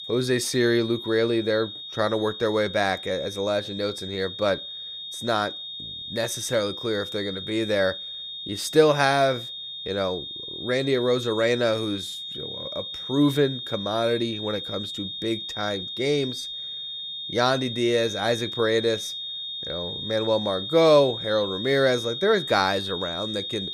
Jose Siri, Luke Raley, they're trying to work their way back as Elijah notes in here, but it's not necessarily clear if they're going to be there. You still have you know Randy Rosarena who's you know, a proven commodity when it comes to big time games. Yandy Diaz, Isaac Paredes you know manuel margot harold ramirez like there's guys around that can